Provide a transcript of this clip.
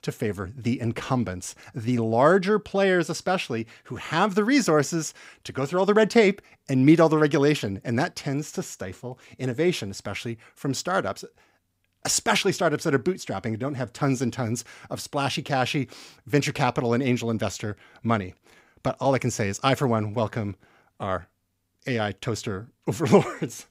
to favor the incumbents the larger players especially who have the resources to go through all the red tape and meet all the regulation and that tends to stifle innovation especially from startups especially startups that are bootstrapping and don't have tons and tons of splashy cashy venture capital and angel investor money but all I can say is I for one welcome our AI toaster overlords.